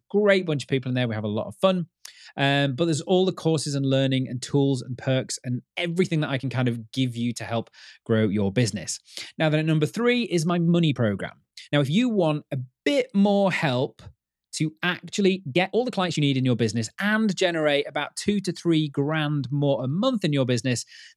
great bunch of people in there. We have a lot of fun. Um, but there's all the courses and learning and tools and perks and everything that I can kind of give you to help grow your business. Now then, at number three is my money program. Now, if you want a bit more help to actually get all the clients you need in your business and generate about two to three grand more a month in your business,